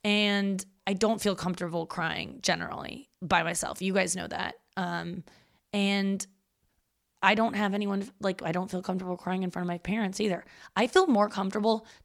And I don't feel comfortable crying generally by myself. You guys know that. Um, and I don't have anyone like I don't feel comfortable crying in front of my parents either. I feel more comfortable